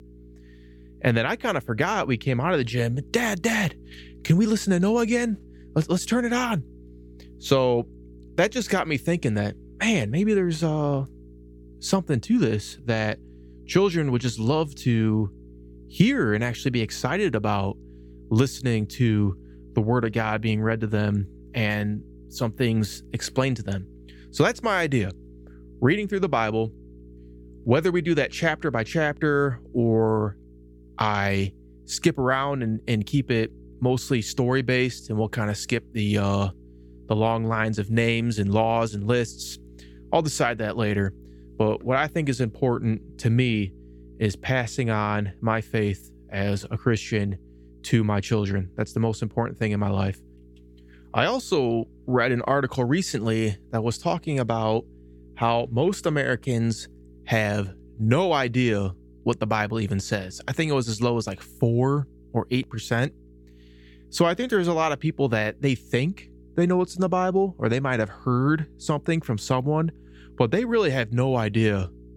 And then I kind of forgot we came out of the gym. Dad, dad, can we listen to Noah again? Let's let's turn it on. So that just got me thinking that man, maybe there's uh, something to this that children would just love to hear and actually be excited about listening to the word of God being read to them and some things explained to them. So that's my idea reading through the bible whether we do that chapter by chapter or i skip around and, and keep it mostly story based and we'll kind of skip the uh, the long lines of names and laws and lists i'll decide that later but what i think is important to me is passing on my faith as a christian to my children that's the most important thing in my life i also read an article recently that was talking about how most Americans have no idea what the Bible even says. I think it was as low as like four or eight percent. So I think there's a lot of people that they think they know what's in the Bible or they might have heard something from someone, but they really have no idea